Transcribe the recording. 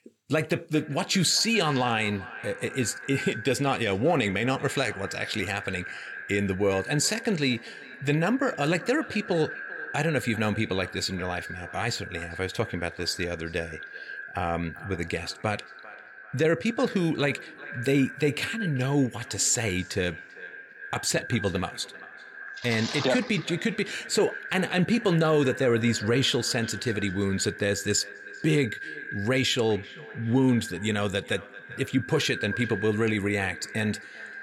like the, the what you see online is it does not, your know, warning may not reflect what's actually happening in the world. And secondly, the number, like there are people. I don't know if you've known people like this in your life, Matt. But I certainly have. I was talking about this the other day um, with a guest. But there are people who like they they kind of know what to say to upset people the most. And it could be, it could be. So, and, and people know that there are these racial sensitivity wounds, that there's this big racial wound that, you know, that, that if you push it, then people will really react. And